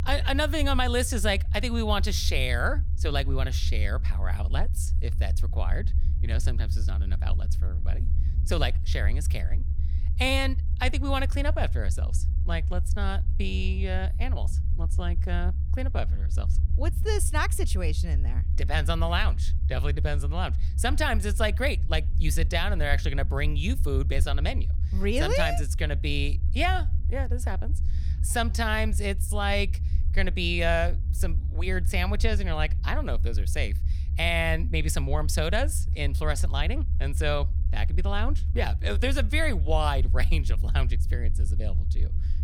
I, another thing on my list is like, I think we want to share, so like we want to share power outlets if that's required. You know, sometimes there's not enough outlets for everybody. So like sharing is caring. And I think we want to clean up after ourselves. Like let's not be uh, animals. Let's like uh clean up after ourselves. What's the snack situation in there? Depends on the lounge. Definitely depends on the lounge. Sometimes it's like great, like you sit down and they're actually going to bring you food based on a menu. Really? Sometimes it's going to be yeah, yeah, this happens. Sometimes it's like going to be uh some weird sandwiches and you're like, "I don't know if those are safe." And maybe some warm sodas in fluorescent lighting. And so that could be the lounge yeah there's a very wide range of lounge experiences available to you